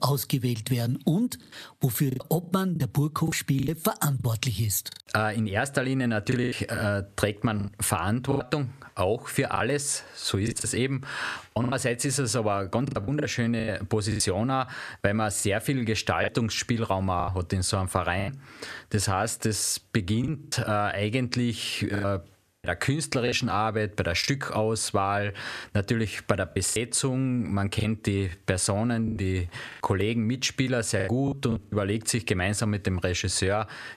ausgewählt werden und wofür der Obmann der Burghofspiele verantwortlich ist. In erster Linie natürlich äh, trägt man Verantwortung auch für alles, so ist es eben. Andererseits ist es aber ganz eine wunderschöne Position, weil man sehr viel Gestaltungsspielraum auch hat in so einem Verein. Das heißt, es beginnt äh, eigentlich äh, bei der künstlerischen Arbeit, bei der Stückauswahl, natürlich bei der Besetzung. Man kennt die Personen, die Kollegen, Mitspieler sehr gut und überlegt sich gemeinsam mit dem Regisseur,